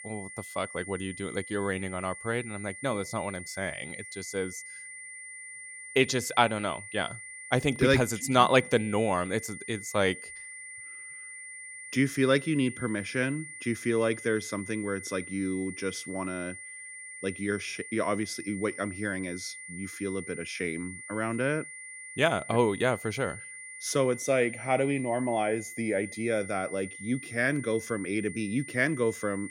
"Oh, what the fuck? Like, what are you doing? Like, you're raining on our parade?" And I'm like, "No, that's not what I'm saying. It just says It just... I don't know. Yeah, I think Do because you, like, it's not like the norm. It's it's like... Do you feel like you need permission? Do you feel like there's something where it's like you just want to, like, you're sh- obviously what I'm hearing is you feel a bit of shame around it. Yeah. Oh, yeah, for sure. So it's like, how do we normalize the idea that like you can go from A to B? You can go from,